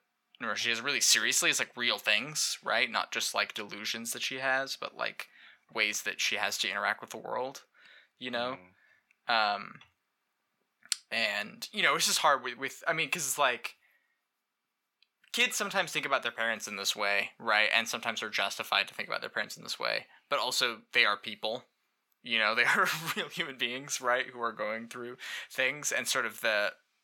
or she is really seriously is like real things, right? Not just like delusions that she has, but like ways that she has to interact with the world, you know. Mm. Um, and you know, it's just hard with with I mean because it's like kids sometimes think about their parents in this way, right? And sometimes they're justified to think about their parents in this way, but also they are people you know they are real human beings right who are going through things and sort of the